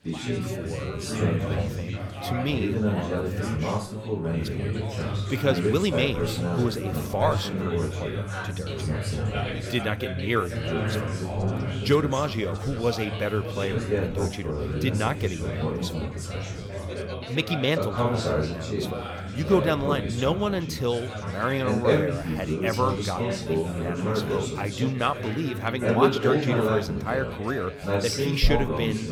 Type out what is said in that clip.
for uh, the Hall of Fame, to me, are foolish on this point. Because Willie Mays, who was a far superior player to Derek Jeter, did not get near a unanimous vote. Joe DiMaggio, who was a better player than Derek Jeter, did not get a unanimous vote. Mickey Mantle did not get a unanimous vote. You go down the line. No one until Mariano Rivera had ever gotten a unanimous vote. I do not believe, having watched Dirk Jeter for his entire career, that he should have been